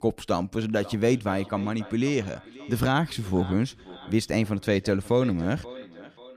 kop stampen, zodat je weet waar je kan manipuleren. De vraag is vervolgens: wist een van de twee het telefoonnummer?